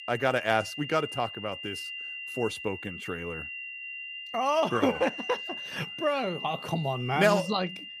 I gotta ask. We gotta talk about this four spoken trailer. Oh, bro. bro! Oh, come on, man! Now, like,